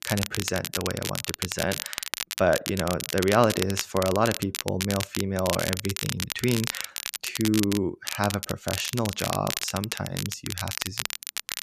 kind of present the way I want to present. But, you know, the reality is for a lot of people, male, female, or everything in between, to have a professional job, sometimes you have to